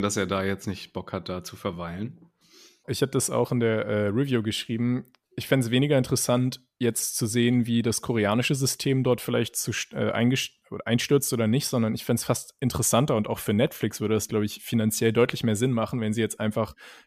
dass er da jetzt nicht Bock hat, da zu verweilen. Ich habe das auch in der äh, Review geschrieben. Ich fände es weniger interessant, jetzt zu sehen, wie das koreanische System dort vielleicht zu, äh, eingest- oder einstürzt oder nicht, sondern ich fände es fast interessanter. Und auch für Netflix würde das, glaube ich, finanziell deutlich mehr Sinn machen, wenn sie jetzt einfach